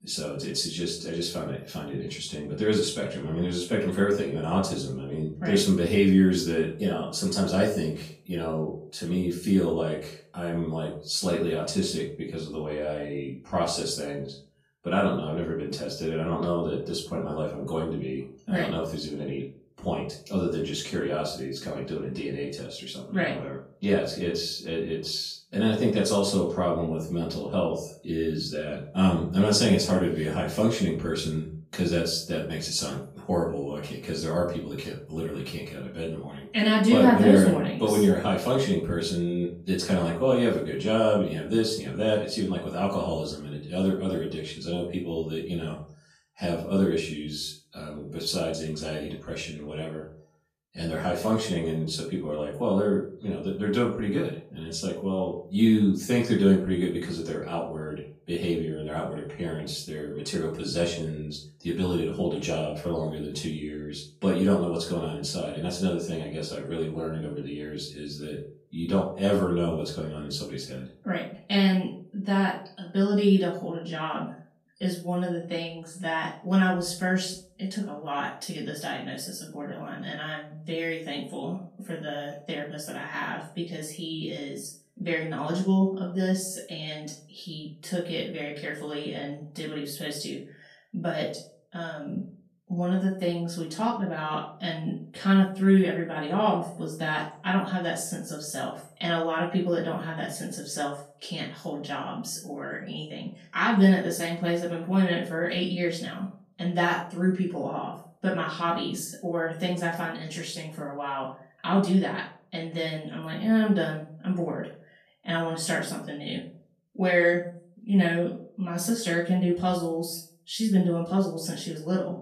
so it's, it's just, I just found it, find it interesting. But there is a spectrum. I mean, there's a spectrum for everything, even autism. I mean, right. there's some behaviors that, you know, sometimes I think, you know, to me feel like I'm like slightly autistic because of the way I process things. But I don't know. I've never been tested. And I don't know that at this point in my life I'm going to be. I right. don't know if there's even any point other than just curiosity it's kind of like doing a dna test or something right or whatever yeah it's it's it's and i think that's also a problem with mental health is that um i'm not saying it's harder to be a high functioning person cuz that's that makes it sound horrible okay cuz there are people that can not literally can't get out of bed in the morning and i do but have those a, mornings but when you're a high functioning person it's kind of like well you have a good job and you have this and you have that it's even like with alcoholism and ad- other other addictions i know people that you know have other issues um, besides anxiety, depression, or whatever. And they're high functioning. And so people are like, well, they're, you know, they're doing pretty good. And it's like, well, you think they're doing pretty good because of their outward behavior and their outward appearance, their material possessions, the ability to hold a job for longer than two years, but you don't know what's going on inside. And that's another thing I guess I've really learned over the years is that you don't ever know what's going on in somebody's head. Right. And that ability to hold a job is one of the things that when I was first. It took a lot to get this diagnosis of borderline, and I'm very thankful for the therapist that I have because he is very knowledgeable of this and he took it very carefully and did what he was supposed to. But um, one of the things we talked about and kind of threw everybody off was that I don't have that sense of self, and a lot of people that don't have that sense of self can't hold jobs or anything. I've been at the same place of employment for eight years now and that threw people off but my hobbies or things i find interesting for a while i'll do that and then i'm like eh, i'm done i'm bored and i want to start something new where you know my sister can do puzzles she's been doing puzzles since she was little